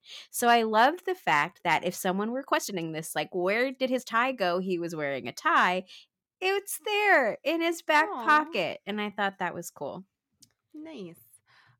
So I love the fact that if someone were questioning this, like, where did his tie go? He was wearing a tie. It's there in his back Aww. pocket. And I thought that was cool. Nice. Um,